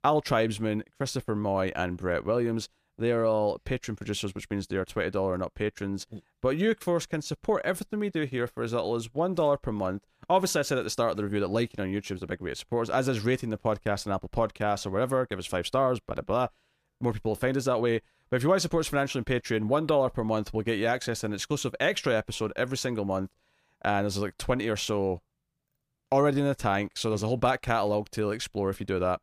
Al Tribesman, Christopher Moy, and Brett Williams. They are all Patreon producers, which means they are $20 and not patrons. Mm-hmm. But you, of course, can support everything we do here for as little as $1 per month. Obviously, I said at the start of the review that liking on YouTube is a big way of support as is rating the podcast on Apple Podcasts or wherever. Give us five stars, blah, blah, blah. More people will find us that way. But if you want to support us financially on Patreon, $1 per month will get you access to an exclusive extra episode every single month. And there's like 20 or so already in the tank. So there's a whole back catalogue to explore if you do that.